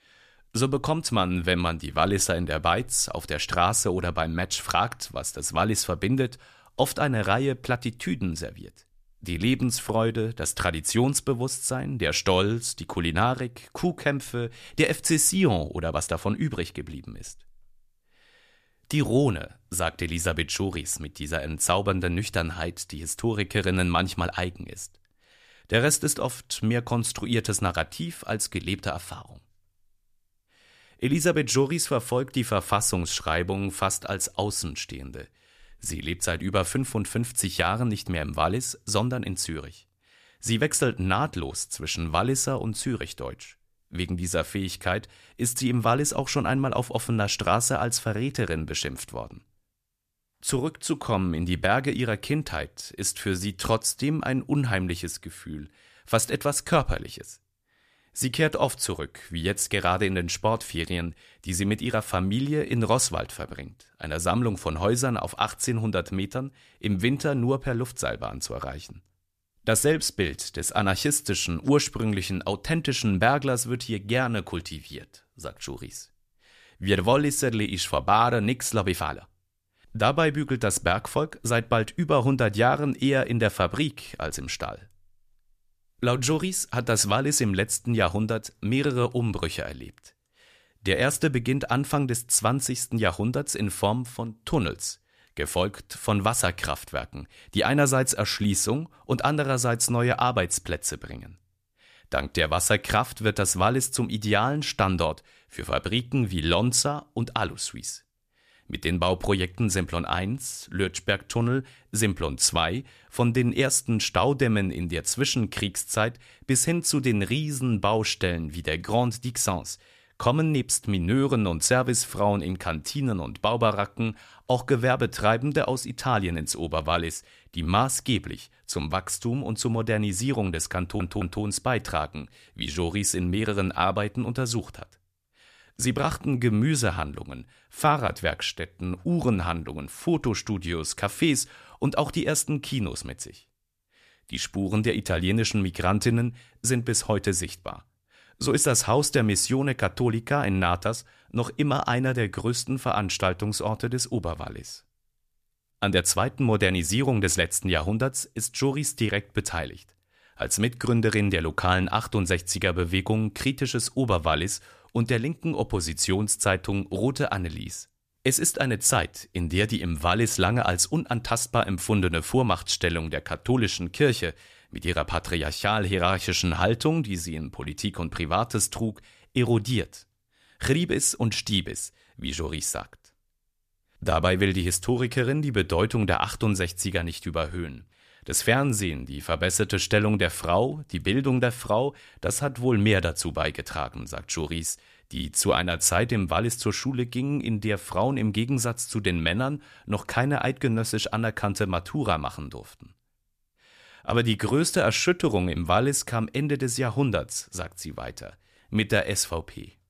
So bekommt man, wenn man die Walliser in der Weiz, auf der Straße oder beim Match fragt, was das Wallis verbindet, oft eine Reihe Plattitüden serviert. Die Lebensfreude, das Traditionsbewusstsein, der Stolz, die Kulinarik, Kuhkämpfe, der FC Sion oder was davon übrig geblieben ist. Die Rhone, sagt Elisabeth Joris mit dieser entzaubernden Nüchternheit, die Historikerinnen manchmal eigen ist. Der Rest ist oft mehr konstruiertes Narrativ als gelebte Erfahrung. Elisabeth Joris verfolgt die Verfassungsschreibung fast als Außenstehende. Sie lebt seit über 55 Jahren nicht mehr im Wallis, sondern in Zürich. Sie wechselt nahtlos zwischen Walliser und Zürichdeutsch. Wegen dieser Fähigkeit ist sie im Wallis auch schon einmal auf offener Straße als Verräterin beschimpft worden. Zurückzukommen in die Berge ihrer Kindheit ist für sie trotzdem ein unheimliches Gefühl, fast etwas körperliches. Sie kehrt oft zurück, wie jetzt gerade in den Sportferien, die sie mit ihrer Familie in Rosswald verbringt, einer Sammlung von Häusern auf 1800 Metern, im Winter nur per Luftseilbahn zu erreichen. Das Selbstbild des anarchistischen, ursprünglichen, authentischen Berglers wird hier gerne kultiviert, sagt Schuris. Wir verbare nix Dabei bügelt das Bergvolk seit bald über 100 Jahren eher in der Fabrik als im Stall. Laut Joris hat das Wallis im letzten Jahrhundert mehrere Umbrüche erlebt. Der erste beginnt Anfang des 20. Jahrhunderts in Form von Tunnels, gefolgt von Wasserkraftwerken, die einerseits Erschließung und andererseits neue Arbeitsplätze bringen. Dank der Wasserkraft wird das Wallis zum idealen Standort für Fabriken wie Lonza und Alusuisse mit den bauprojekten simplon i tunnel simplon ii von den ersten staudämmen in der zwischenkriegszeit bis hin zu den riesenbaustellen wie der Grand dixence kommen nebst mineuren und servicefrauen in kantinen und baubaracken auch gewerbetreibende aus italien ins oberwallis die maßgeblich zum wachstum und zur modernisierung des kantons beitragen wie joris in mehreren arbeiten untersucht hat Sie brachten Gemüsehandlungen, Fahrradwerkstätten, Uhrenhandlungen, Fotostudios, Cafés und auch die ersten Kinos mit sich. Die Spuren der italienischen Migrantinnen sind bis heute sichtbar. So ist das Haus der Missione Cattolica in Natas noch immer einer der größten Veranstaltungsorte des Oberwallis. An der zweiten Modernisierung des letzten Jahrhunderts ist Joris direkt beteiligt. Als Mitgründerin der lokalen 68er Bewegung Kritisches Oberwallis und der linken Oppositionszeitung Rote Annelies. Es ist eine Zeit, in der die im Wallis lange als unantastbar empfundene Vormachtstellung der katholischen Kirche mit ihrer patriarchal-hierarchischen Haltung, die sie in Politik und Privates trug, erodiert. Riebis und Stibis, wie Joris sagt. Dabei will die Historikerin die Bedeutung der 68er nicht überhöhen. Das Fernsehen, die verbesserte Stellung der Frau, die Bildung der Frau, das hat wohl mehr dazu beigetragen, sagt Joris, die zu einer Zeit im Wallis zur Schule gingen, in der Frauen im Gegensatz zu den Männern noch keine eidgenössisch anerkannte Matura machen durften. Aber die größte Erschütterung im Wallis kam Ende des Jahrhunderts, sagt sie weiter, mit der SVP.